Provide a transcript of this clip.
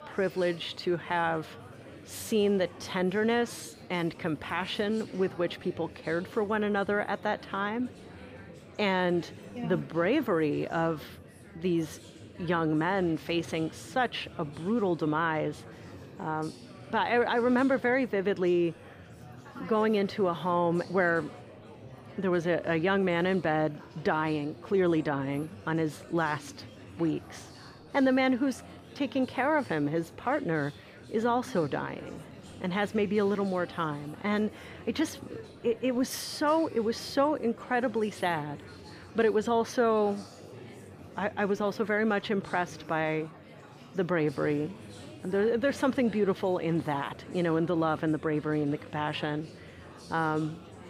privileged to have seen the tenderness and compassion with which people cared for one another at that time. And yeah. the bravery of these young men facing such a brutal demise um, but I, I remember very vividly going into a home where there was a, a young man in bed dying clearly dying on his last weeks and the man who's taking care of him his partner is also dying and has maybe a little more time and it just it, it was so it was so incredibly sad but it was also I, I was also very much impressed by the bravery and there there's something beautiful in that you know in the love and the bravery and the compassion um,